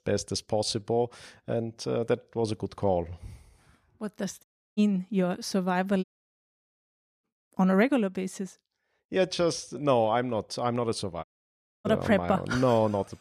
best as possible and uh, that was a good call what does this mean your survivalism on a regular basis yeah, just no. I'm not. I'm not a survivalist. Not a uh, prepper. No, not a